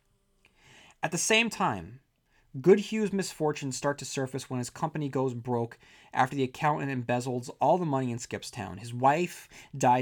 At the same time, Good Hughes misfortunes start to surface when his company goes broke after the accountant embezzles all the money in Skipstown. His wife